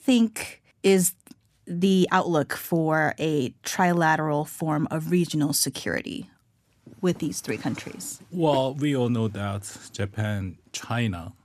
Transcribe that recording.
think is the outlook for a trilateral form of regional security? With these three countries? Well, we all know that Japan, China,